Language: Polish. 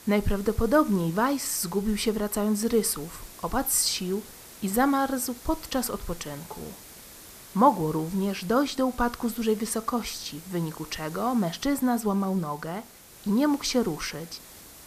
Najprawdopodobniej weiss zgubił się wracając z rysów, opadł z sił i zamarzł podczas odpoczynku. Mogło również dojść do upadku z dużej wysokości, w wyniku czego mężczyzna złamał nogę i nie mógł się ruszyć.